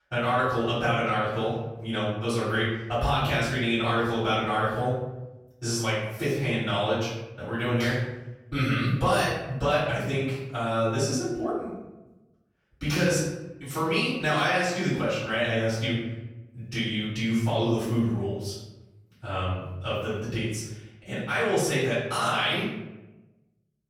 an article about an article. You know those are great. A podcast reading an article about an article. This is like fifth hand knowledge that we're doing here. Mm-hmm. But but I think uh, this is important because for me now i asked you the question right i asked you do you do you follow the food rules um of the the dates and i will say that i